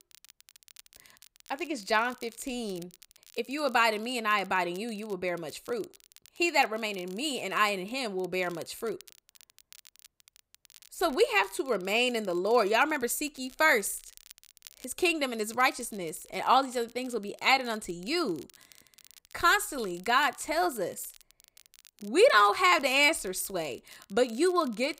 I think it's John 15. If you abide in me and I abide in you, you will bear much fruit. He that remain in me and I in him will bear much fruit. So we have to remain in the Lord. Y'all remember, seek ye first his kingdom and his righteousness, and all these other things will be added unto you constantly. God tells us we don't have the answer, sway, but you will get